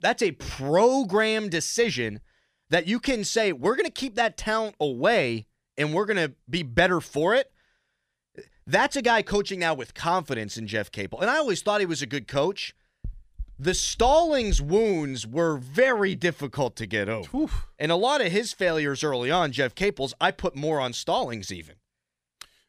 that's a program decision that you can say, we're gonna keep that talent away. And we're gonna be better for it. That's a guy coaching now with confidence in Jeff Capel, and I always thought he was a good coach. The Stallings' wounds were very difficult to get over, Oof. and a lot of his failures early on, Jeff Capels, I put more on Stallings, even.